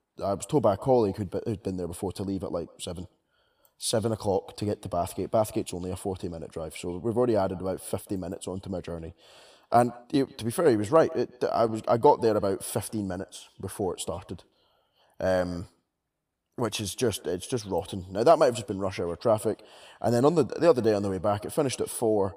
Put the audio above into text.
I was told by a colleague who'd, be, who'd been there before to leave at like seven, seven o'clock to get to Bathgate. Bathgate's only a 40 minute drive, so we've already added about 50 minutes onto my journey. And you know, to be fair, he was right. It, I was I got there about 15 minutes before it started. Um. Which is just—it's just rotten. Now that might have just been rush hour traffic, and then on the the other day on the way back, it finished at four,